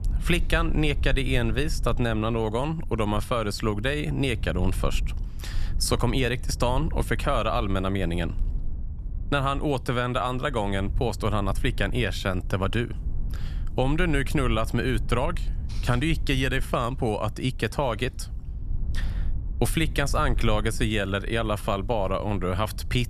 Flickan nekade envist att nämna någon och då man föreslog dig nekade hon först. Så kom Erik till stan och fick höra allmänna meningen. När han återvände andra gången påstår han att flickan erkände var du. Om du nu knullat med utdrag kan du icke ge dig fan på att icke tagit. Och flickans anklagelse gäller i alla fall bara om du haft